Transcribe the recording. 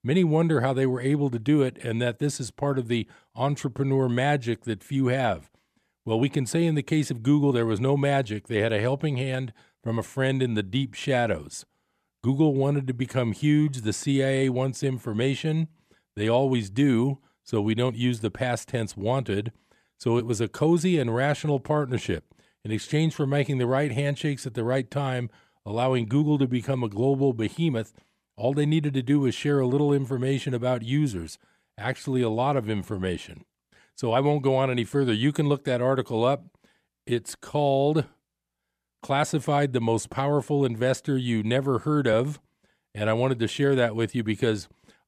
Many wonder how they were able to do it and that this is part of the entrepreneur magic that few have. Well, we can say in the case of Google, there was no magic. They had a helping hand from a friend in the deep shadows. Google wanted to become huge. The CIA wants information. They always do, so we don't use the past tense wanted. So it was a cozy and rational partnership in exchange for making the right handshakes at the right time allowing google to become a global behemoth all they needed to do was share a little information about users actually a lot of information so i won't go on any further you can look that article up it's called classified the most powerful investor you never heard of and i wanted to share that with you because